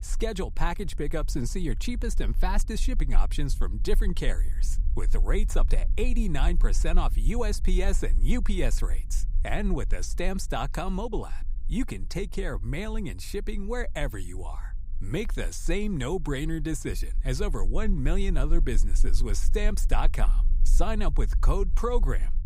Schedule package pickups and see your cheapest and fastest shipping options from different carriers. With rates up to 89% off USPS and UPS rates. And with the Stamps.com mobile app, you can take care of mailing and shipping wherever you are. Make the same no brainer decision as over 1 million other businesses with Stamps.com. Sign up with Code PROGRAM